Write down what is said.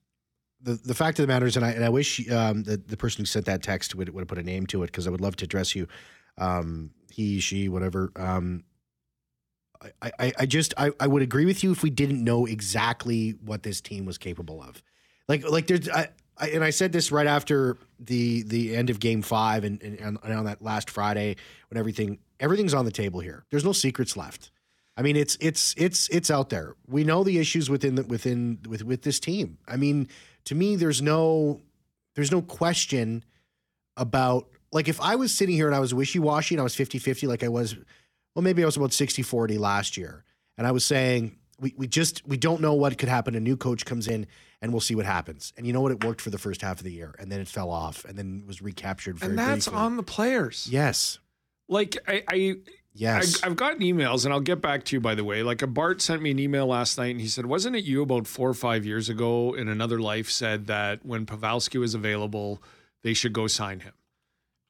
The, the fact of the matter is, and I and I wish um, the the person who sent that text would would put a name to it because I would love to address you, um, he she whatever. Um, I, I I just I, I would agree with you if we didn't know exactly what this team was capable of, like like there's I, I, and I said this right after the the end of game five and, and and on that last Friday when everything everything's on the table here. There's no secrets left. I mean it's it's it's it's out there. We know the issues within the, within with with this team. I mean. To me, there's no there's no question about – like, if I was sitting here and I was wishy-washy and I was 50-50 like I was – well, maybe I was about 60-40 last year. And I was saying, we, we just – we don't know what could happen. A new coach comes in, and we'll see what happens. And you know what? It worked for the first half of the year, and then it fell off, and then it was recaptured very quickly And that's quickly. on the players. Yes. Like, I, I – Yes. I, I've gotten emails and I'll get back to you, by the way. Like a Bart sent me an email last night and he said, Wasn't it you about four or five years ago in another life said that when Pavelski was available, they should go sign him?